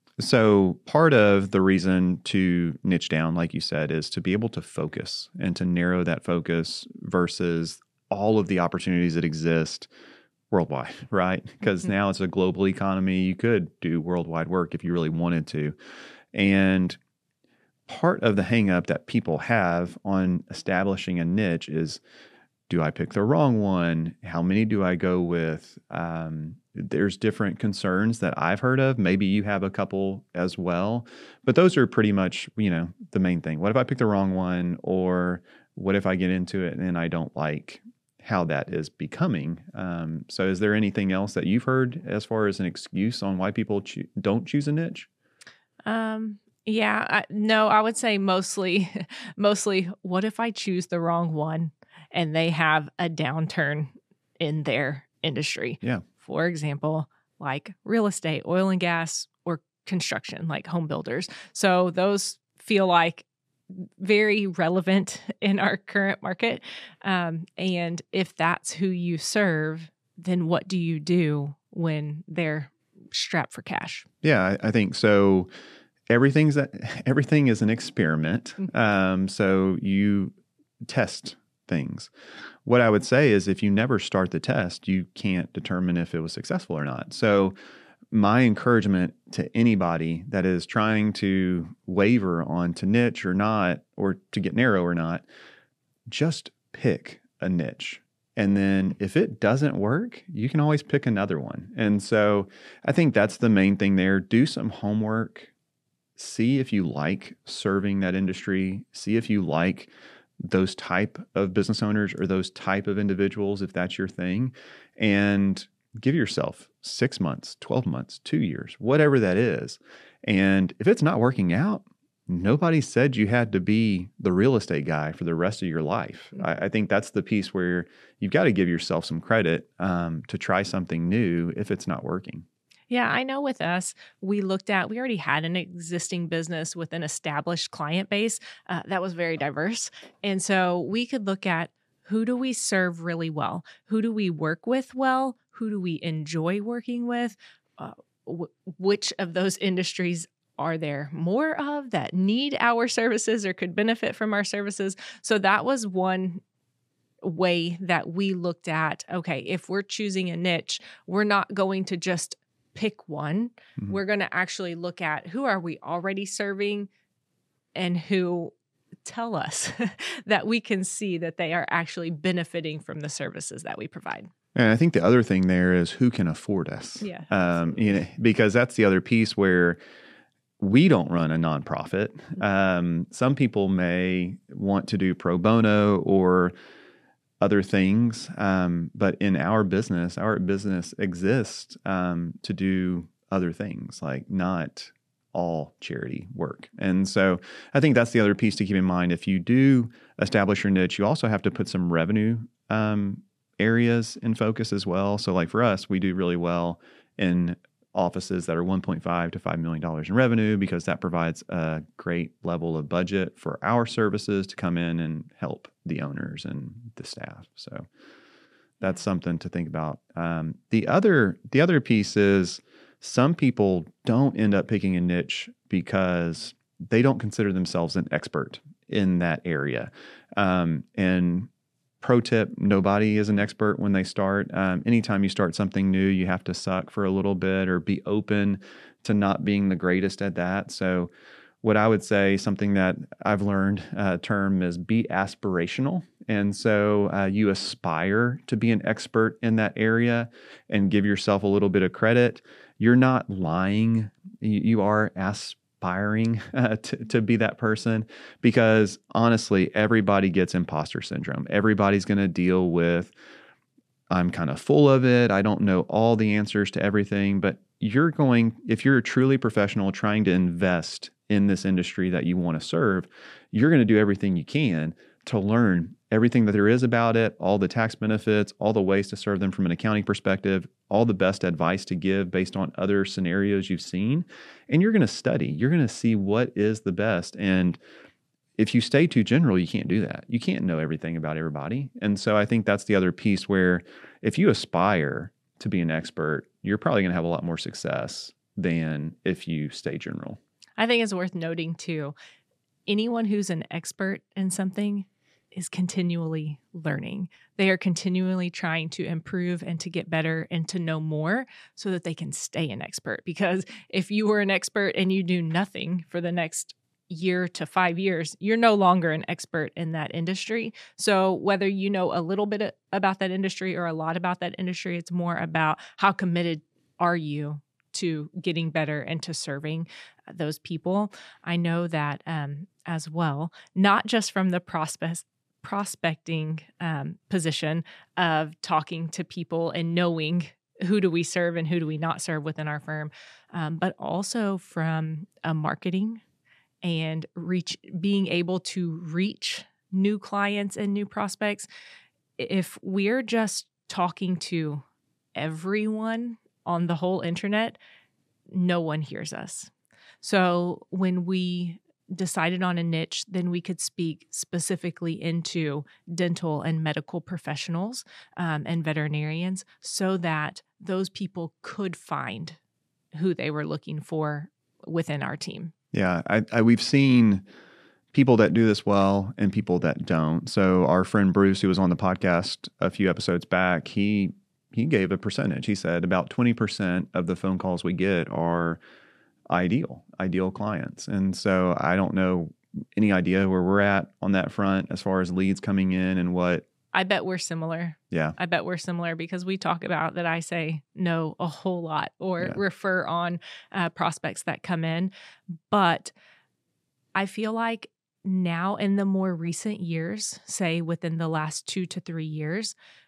so part of the reason to niche down, like you said, is to be able to focus and to narrow that focus versus all of the opportunities that exist. Worldwide, right? Because mm-hmm. now it's a global economy. You could do worldwide work if you really wanted to, and part of the hangup that people have on establishing a niche is: Do I pick the wrong one? How many do I go with? Um, there's different concerns that I've heard of. Maybe you have a couple as well, but those are pretty much you know the main thing. What if I pick the wrong one, or what if I get into it and I don't like? How that is becoming. Um, so, is there anything else that you've heard as far as an excuse on why people choo- don't choose a niche? Um, Yeah, I, no, I would say mostly, mostly, what if I choose the wrong one and they have a downturn in their industry? Yeah. For example, like real estate, oil and gas, or construction, like home builders. So, those feel like very relevant in our current market, um, and if that's who you serve, then what do you do when they're strapped for cash? Yeah, I, I think so. Everything's that everything is an experiment. Um, so you test things. What I would say is, if you never start the test, you can't determine if it was successful or not. So my encouragement to anybody that is trying to waver on to niche or not or to get narrow or not just pick a niche and then if it doesn't work you can always pick another one and so i think that's the main thing there do some homework see if you like serving that industry see if you like those type of business owners or those type of individuals if that's your thing and Give yourself six months, 12 months, two years, whatever that is. And if it's not working out, nobody said you had to be the real estate guy for the rest of your life. I think that's the piece where you've got to give yourself some credit um, to try something new if it's not working. Yeah, I know with us, we looked at, we already had an existing business with an established client base uh, that was very diverse. And so we could look at who do we serve really well? Who do we work with well? Who do we enjoy working with? Uh, w- which of those industries are there more of that need our services or could benefit from our services? So that was one way that we looked at okay, if we're choosing a niche, we're not going to just pick one. Mm-hmm. We're going to actually look at who are we already serving and who tell us that we can see that they are actually benefiting from the services that we provide. And I think the other thing there is who can afford us? Yeah. Um, you know, because that's the other piece where we don't run a nonprofit. Mm-hmm. Um, some people may want to do pro bono or other things. Um, but in our business, our business exists um, to do other things, like not all charity work. And so I think that's the other piece to keep in mind. If you do establish your niche, you also have to put some revenue. Um, areas in focus as well so like for us we do really well in offices that are 1.5 to 5 million dollars in revenue because that provides a great level of budget for our services to come in and help the owners and the staff so that's something to think about um, the other the other piece is some people don't end up picking a niche because they don't consider themselves an expert in that area um, and pro tip nobody is an expert when they start um, anytime you start something new you have to suck for a little bit or be open to not being the greatest at that so what i would say something that i've learned a uh, term is be aspirational and so uh, you aspire to be an expert in that area and give yourself a little bit of credit you're not lying you are as aspiring uh, to, to be that person because honestly everybody gets imposter syndrome everybody's going to deal with i'm kind of full of it i don't know all the answers to everything but you're going if you're a truly professional trying to invest in this industry that you want to serve you're going to do everything you can to learn everything that there is about it, all the tax benefits, all the ways to serve them from an accounting perspective, all the best advice to give based on other scenarios you've seen. And you're gonna study, you're gonna see what is the best. And if you stay too general, you can't do that. You can't know everything about everybody. And so I think that's the other piece where if you aspire to be an expert, you're probably gonna have a lot more success than if you stay general. I think it's worth noting too anyone who's an expert in something. Is continually learning. They are continually trying to improve and to get better and to know more so that they can stay an expert. Because if you were an expert and you do nothing for the next year to five years, you're no longer an expert in that industry. So whether you know a little bit about that industry or a lot about that industry, it's more about how committed are you to getting better and to serving those people. I know that um, as well, not just from the prospects. Prospecting um, position of talking to people and knowing who do we serve and who do we not serve within our firm. Um, but also from a marketing and reach being able to reach new clients and new prospects. If we're just talking to everyone on the whole internet, no one hears us. So when we decided on a niche then we could speak specifically into dental and medical professionals um, and veterinarians so that those people could find who they were looking for within our team yeah I, I, we've seen people that do this well and people that don't so our friend bruce who was on the podcast a few episodes back he he gave a percentage he said about 20% of the phone calls we get are Ideal, ideal clients. And so I don't know any idea where we're at on that front as far as leads coming in and what. I bet we're similar. Yeah. I bet we're similar because we talk about that. I say no a whole lot or refer on uh, prospects that come in. But I feel like now in the more recent years, say within the last two to three years,